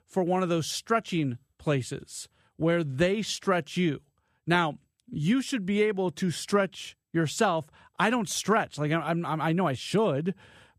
for one of those stretching places where they stretch you. Now you should be able to stretch yourself. I don't stretch. Like i I'm, I'm, I know I should,